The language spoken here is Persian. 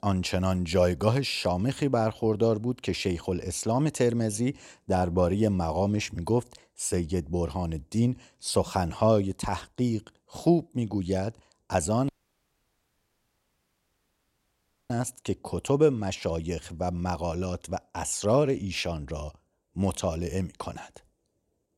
آنچنان جایگاه شامخی برخوردار بود که شیخ الاسلام ترمزی درباره مقامش می گفت سید برهان الدین سخنهای تحقیق خوب می گوید از آن است که کتب مشایخ و مقالات و اسرار ایشان را مطالعه می کند